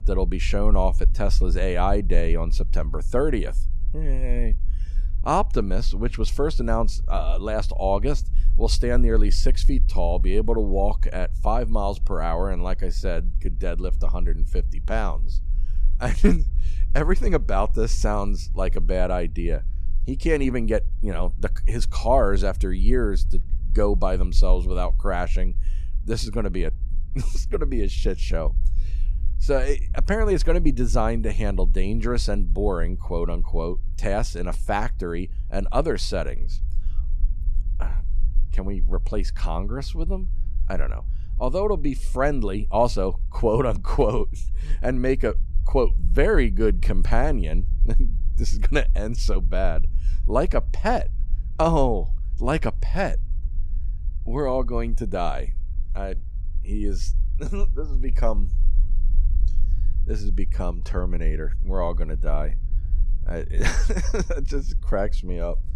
that'll be shown off at Tesla's AI day on September 30th. Yay optimus which was first announced uh, last august will stand nearly six feet tall be able to walk at five miles per hour and like i said could deadlift 150 pounds I mean, everything about this sounds like a bad idea he can't even get you know the, his cars after years to go by themselves without crashing this is gonna be a this is gonna be a shit show so apparently it's going to be designed to handle dangerous and boring quote unquote tests in a factory and other settings. Uh, can we replace Congress with them? I don't know. Although it'll be friendly also quote unquote and make a quote very good companion. this is going to end so bad like a pet. Oh, like a pet. We're all going to die. I he is this has become this has become Terminator. We're all going to die. That just cracks me up.